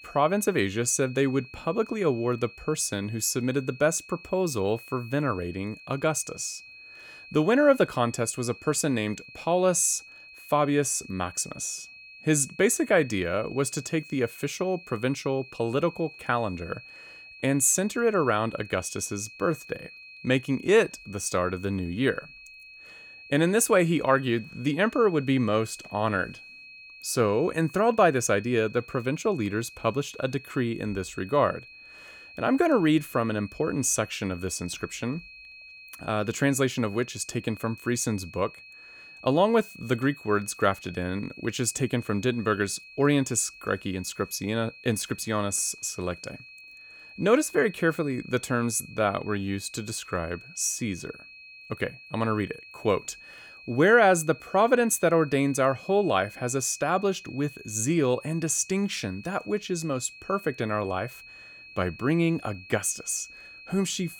province of Asia said they would publicly award the person who submitted the best proposal for venerating Augustus. The winner of the contest was a person named Paulus. Fabius Maximus. His basic idea was to take the official provincial political calendar and center it around Augustus's birthday, making it the start of the new year. And in this way, he argued, the emperor would be most honored. So, enthralled by this idea, the provincial leaders published a decree in this regard. And I'm going to read from an important section of this inscription, uh, the translation of which is taken from Friesen's book along with the Greek words grafted in, which is taken from Dittenberger's Orientis Graeci Inscriptionis Selectae. Notice very carefully the terms that were used to describe Caesar. Okay, I'm going to read it. Quote, Whereas the providence that ordains our whole life has established with zeal and distinction that which is most perfect in our life by bringing Augustus, whom she